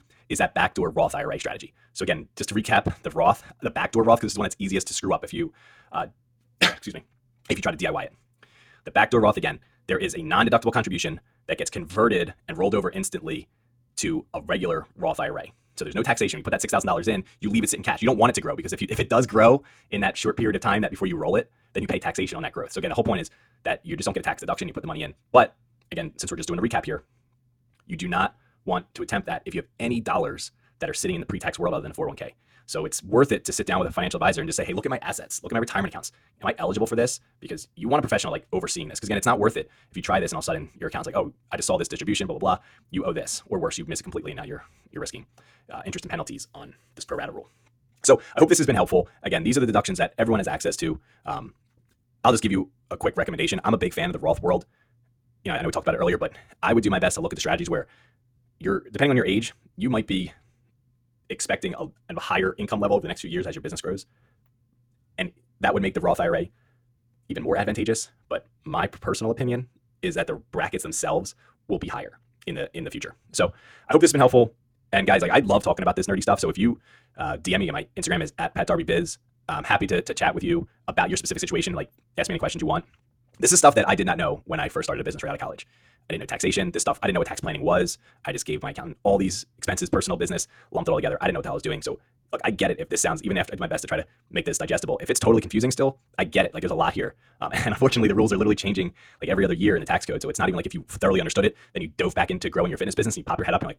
is that backdoor Roth IRA strategy. So again, just to recap the Roth, the backdoor Roth, because this is one that's easiest to screw up if you uh, excuse me, if you try to DIY it. The backdoor Roth again, there is a non-deductible contribution that gets converted and rolled over instantly to a regular Roth IRA. So there's no taxation. When you put that $6,000 in, you leave it sitting cash. You don't want it to grow because if you if it does grow in that short period of time that before you roll it, then you pay taxation on that growth. So again, the whole point is that you just don't get a tax deduction. You put the money in, but again, since we're just doing a recap here, you do not want to attempt that if you have any dollars that are sitting in the pre-tax world other than a 401k. So it's worth it to sit down with a financial advisor and just say, "Hey, look at my assets. Look at my retirement accounts. Am I eligible for this?" Because you want a professional like overseeing this. Because again, it's not worth it if you try this and all of a sudden your account's like, "Oh, I just saw this distribution. Blah blah blah. You owe this, or worse, you miss it completely, and now you're you're risking uh, interest and penalties on this pro rata rule." So I hope this has been helpful. Again, these are the deductions that everyone has access to. Um, I'll just give you a quick recommendation. I'm a big fan of the Roth world. You know, I, I know we talked about it earlier, but I would do my best to look at the strategies where you're, depending on your age, you might be expecting a, a higher income level over the next few years as your business grows, and that would make the Roth IRA. Even more advantageous, but my personal opinion is that the brackets themselves will be higher in the in the future. So, I hope this has been helpful. And guys, like I love talking about this nerdy stuff. So if you uh, DM me, on my Instagram is at Pat Darby biz, I'm happy to to chat with you about your specific situation. Like, ask me any questions you want this is stuff that i did not know when i first started a business right out of college i didn't know taxation this stuff i didn't know what tax planning was i just gave my accountant all these expenses personal business lumped it all together i didn't know what the hell i was doing so look i get it if this sounds even after i do my best to try to make this digestible if it's totally confusing still i get it like there's a lot here um, and unfortunately the rules are literally changing like every other year in the tax code so it's not even like if you thoroughly understood it then you dove back into growing your fitness business and you pop your head up and you're like